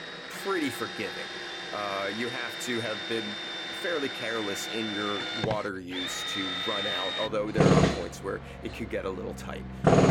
pretty forgiving. Uh, you have to have been fairly careless in your water use to run out, although there are points where it could get a little tight.